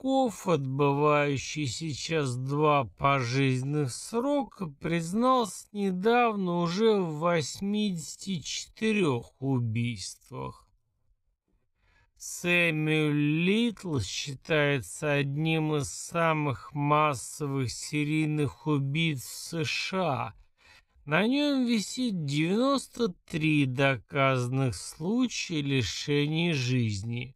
отбывающий сейчас два пожизненных срока, признался недавно уже в 84 убийствах. Сэмюэл Литл считается одним из самых массовых серийных убийц в США. На нем висит 93 доказанных случая лишения жизни.